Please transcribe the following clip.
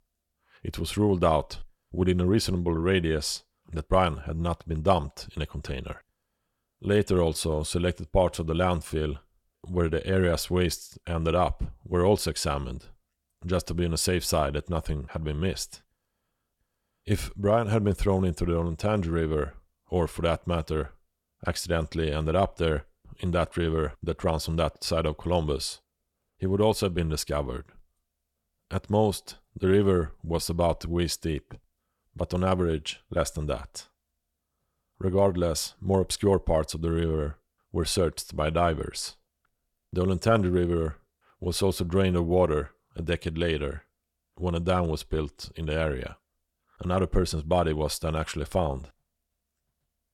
It was ruled out within a reasonable radius that Brian had not been dumped in a container. Later also selected parts of the landfill where the area's waste ended up were also examined just to be on the safe side that nothing had been missed. If Brian had been thrown into the Olentangy River, or for that matter, accidentally ended up there in that river that runs on that side of Columbus, he would also have been discovered. At most, the river was about a waist deep, but on average less than that. Regardless, more obscure parts of the river were searched by divers. The Olentangy River was also drained of water a decade later, when a dam was built in the area. Another person's body was then actually found.